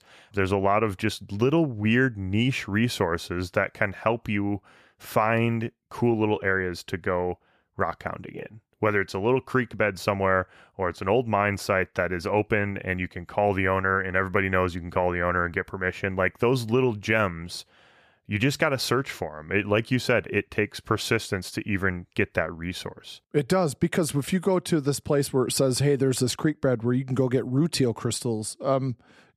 there's a lot of just little weird niche resources that can help you find cool little areas to go rock hounding in whether it's a little creek bed somewhere or it's an old mine site that is open and you can call the owner and everybody knows you can call the owner and get permission like those little gems you just got to search for them it, like you said it takes persistence to even get that resource it does because if you go to this place where it says hey there's this creek bed where you can go get rutile crystals um